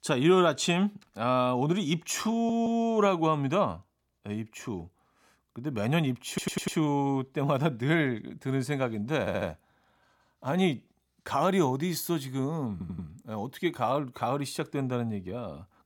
자 일요일 아침 아~ 오늘이 입추라고 합니다 입추 근데 매년 입추 때마다 늘 드는 생각인데 아니 가을이 어디 있어 지금 아, 어떻게 가을 가을이 시작된다는 얘기야